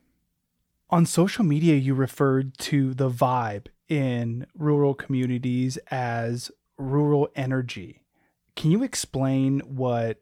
On social media, you referred to the vibe in rural communities as rural energy. Can you explain what